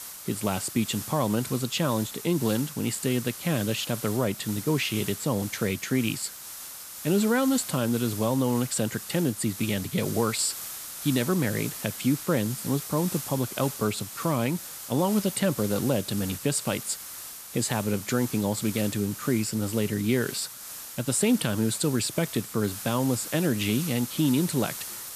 His last speech in Parliament was a challenge to England when he stated that Canada should have the right to negotiate its own trade treaties. And it was around this time that his well known eccentric tendencies began to get worse. He never married, had few friends, and was prone to public outbursts of crying, along with a temper that led to many fistfights. His habit of drinking also began to increase in his later years. At the same time, he was still respected for his boundless energy and keen intellect,